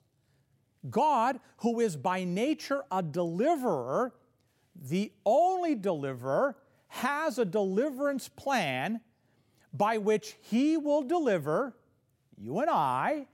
God, who is by nature a deliverer, the only deliverer, has a deliverance plan. By which he will deliver you and I